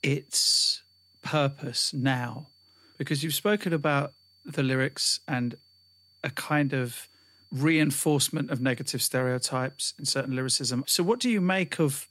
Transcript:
its purpose now? Because you've spoken about the lyrics and a kind of. Reinforcement of negative stereotypes in certain lyricism. So, what do you make of